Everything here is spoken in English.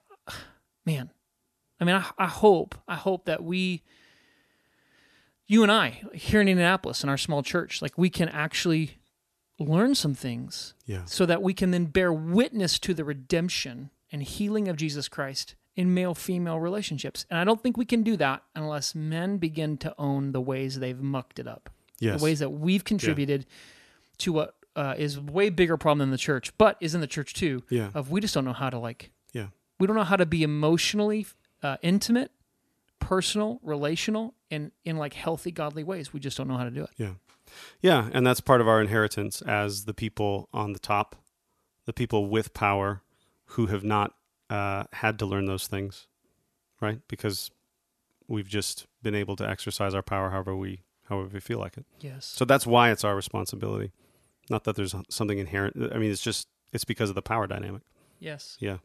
Man, I mean, I, I hope, I hope that we, you and I, here in Indianapolis, in our small church, like we can actually learn some things, yeah. so that we can then bear witness to the redemption and healing of Jesus Christ in male-female relationships. And I don't think we can do that unless men begin to own the ways they've mucked it up, yes. the ways that we've contributed yeah. to what, uh, is a is way bigger problem than the church, but is in the church too. Yeah. of we just don't know how to like. We don't know how to be emotionally uh, intimate, personal, relational, and in like healthy, godly ways. We just don't know how to do it. Yeah, yeah, and that's part of our inheritance as the people on the top, the people with power, who have not uh, had to learn those things, right? Because we've just been able to exercise our power however we however we feel like it. Yes. So that's why it's our responsibility. Not that there's something inherent. I mean, it's just it's because of the power dynamic. Yes yeah